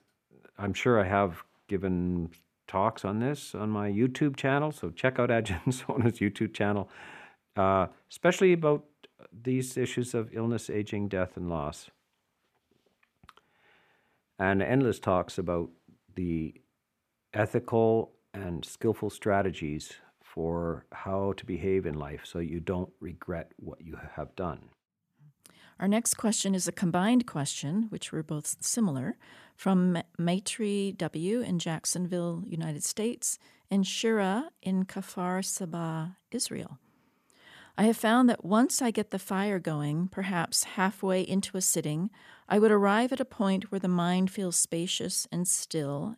i I'm sure I have given talks on this on my YouTube channel, so check out Adjun Sona's YouTube channel, uh, especially about these issues of illness, aging, death, and loss. And Endless talks about the ethical and skillful strategies for how to behave in life so you don't regret what you have done. Our next question is a combined question, which were both similar, from Maitri W. in Jacksonville, United States, and Shira in Kafar Sabah, Israel. I have found that once I get the fire going, perhaps halfway into a sitting, I would arrive at a point where the mind feels spacious and still,